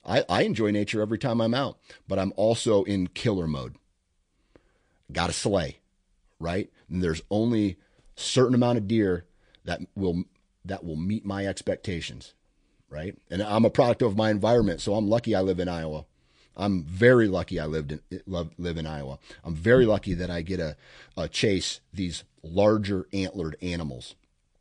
I, I enjoy nature every time I'm out, but I'm also in killer mode. Gotta slay right and there's only certain amount of deer that will that will meet my expectations right and i'm a product of my environment so i'm lucky i live in iowa i'm very lucky i lived in, love, live in iowa i'm very lucky that i get a a chase these larger antlered animals